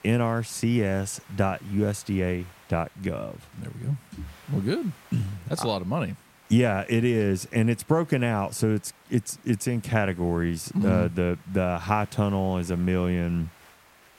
nrcs.usda.gov. There we go. Well, good. That's I, a lot of money. Yeah, it is, and it's broken out so it's it's it's in categories. Mm-hmm. Uh, the The high tunnel is a million.